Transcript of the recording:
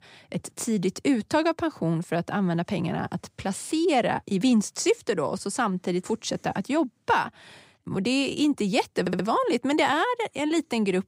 ett tidigt uttag av pension för att använda pengarna att placera i vinstsyfte då, och så samtidigt fortsätta att jobba. Och det är inte jättevanligt, men det är en liten